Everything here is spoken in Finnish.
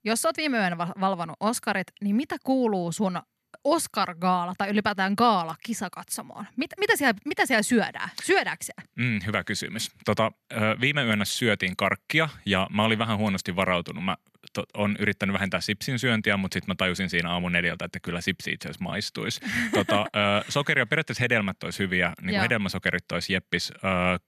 Jos olet viime yönä valvonut Oscarit, niin mitä kuuluu sun oscar gaala tai ylipäätään gaala kisa Mit- mitä, mitä, siellä, syödään? Syödäänkö siellä? Mm, hyvä kysymys. Tota, viime yönä syötiin karkkia ja mä olin vähän huonosti varautunut. Mä olen on yrittänyt vähentää sipsin syöntiä, mutta sitten mä tajusin siinä aamun neljältä, että kyllä sipsi itse asiassa maistuisi. Tota, sokeria, periaatteessa hedelmät olisi hyviä, niin kuin hedelmäsokerit olisi jeppis. Ö,